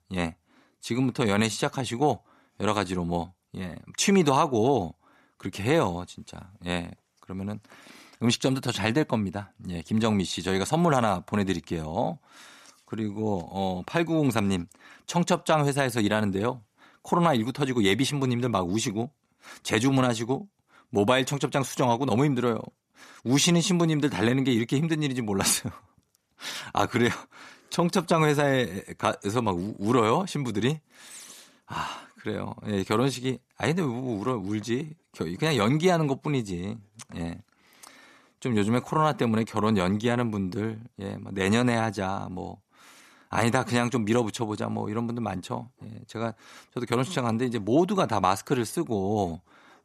예. 지금부터 연애 시작하시고 여러 가지로 뭐, 예. 취미도 하고 그렇게 해요. 진짜. 예. 그러면은. 음식점도 더잘될 겁니다. 예, 김정미 씨, 저희가 선물 하나 보내드릴게요. 그리고, 어, 8903님, 청첩장 회사에서 일하는데요. 코로나19 터지고 예비 신부님들 막 우시고, 재주문하시고, 모바일 청첩장 수정하고, 너무 힘들어요. 우시는 신부님들 달래는 게 이렇게 힘든 일인지 몰랐어요. 아, 그래요? 청첩장 회사에서 가막 울어요? 신부들이? 아, 그래요. 예, 결혼식이. 아니, 근데 왜 울어, 울지? 그냥 연기하는 것 뿐이지. 예. 좀 요즘에 코로나 때문에 결혼 연기하는 분들 예 내년에 하자 뭐 아니다 그냥 좀 밀어붙여 보자 뭐 이런 분들 많죠. 예, 제가 저도 결혼식장 안돼 이제 모두가 다 마스크를 쓰고